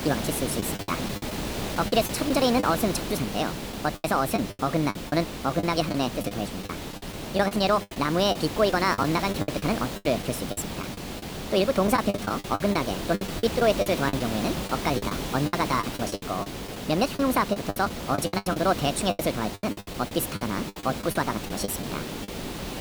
이와 같이 쓸수 있습니다. 엇길에서 첫 음절에 있는 엇은 접두사인데요. 엇길에서 엇은 어긋난 또는 어긋나게 하는의 뜻을 더해줍니다. 이와 같은 예로 나무에 빗꼬이거나 엇나간 결을 뜻하는 엇결을 들수 있겠습니다. 또 일부 동사 앞에 붙어 어긋나게 또는 삐뚤어의 뜻을 더하는 경우에는 엇갈리다, 엇나가다 같은 것이 있고 몇몇 형용사 앞에 붙어서 어지간한 정도로 대충의 뜻을 더할 때는 엇비슷하다나 엇구수하다 같은 것이 있습니다.